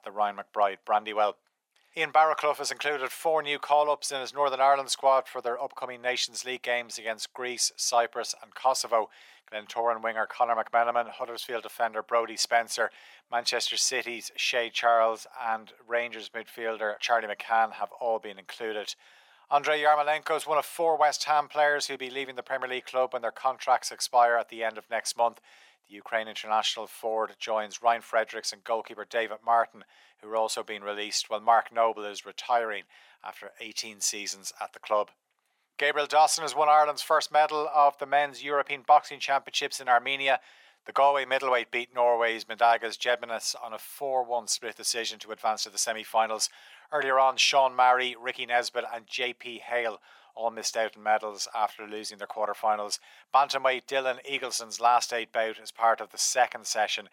the ryan mcbride brandywell. Ian Baraclough has included four new call-ups in his Northern Ireland squad for their upcoming Nations League games against Greece, Cyprus and Kosovo. Glen Torren winger Connor McMenamin, Huddersfield defender Brodie Spencer, Manchester City's Shay Charles and Rangers midfielder Charlie McCann have all been included. Andrei Yarmolenko is one of four West Ham players who will be leaving the Premier League club when their contracts expire at the end of next month. Ukraine international Ford joins Ryan Fredericks and goalkeeper David Martin, who are also being released, while Mark Noble is retiring after 18 seasons at the club. Gabriel Dawson has won Ireland's first medal of the men's European boxing championships in Armenia. The Galway middleweight beat Norway's Mendaga's Jedminas on a 4 1 split decision to advance to the semi finals. Earlier on, Sean Murray, Ricky Nesbitt, and JP Hale. All missed out in medals after losing their quarterfinals. Bantamweight Dylan Eagleson's last eight bout is part of the second session,